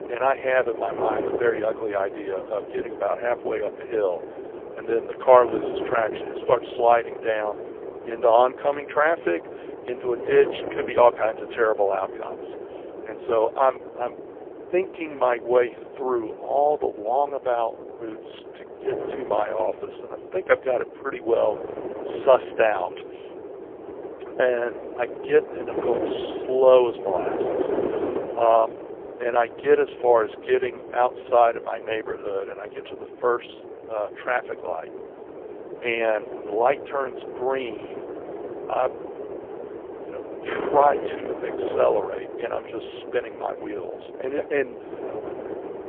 And I have in my mind the very ugly idea of getting about halfway up a hill and then the car loses traction and starts sliding down into oncoming traffic, into a ditch, could be all kinds of terrible outcomes. And so I'm I'm thinking my way through all the long about routes to get to my office, and I think I've got it pretty well sussed out. And I get and I'm going slow as molasses, um, and I get as far as getting outside of my neighborhood, and I get to the first uh, traffic light, and when the light turns green, I you know try to accelerate and i'm just spinning my wheels and it, and